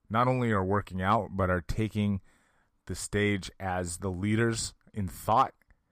not only are working out, but are taking the stage as the leaders in thought